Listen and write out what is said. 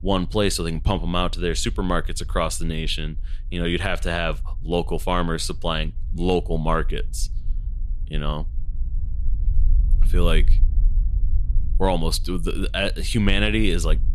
one place so they can pump them out to their supermarkets across the nation you know you'd have to have local farmers supplying local markets you know i feel like we're almost the, the, humanity is like